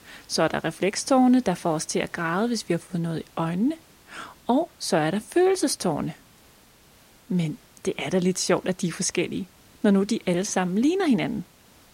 Så er der reflekstårne, der får os til at græde, hvis vi har fået noget i øjnene. Og så er der følelsestårne, men det er da lidt sjovt, at de er forskellige, når nu de alle sammen ligner hinanden.